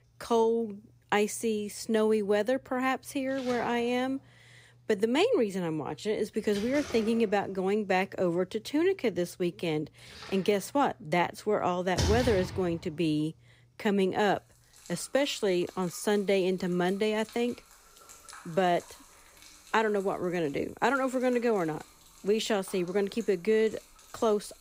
cold, icy, snowy weather perhaps here where I am. But the main reason I'm watching it is because we are thinking about going back over to Tunica this weekend. And guess what? That's where all that weather is going to be coming up, especially on Sunday into Monday, I think. But. I don't know what we're going to do. I don't know if we're going to go or not. We shall see. We're going to keep a good close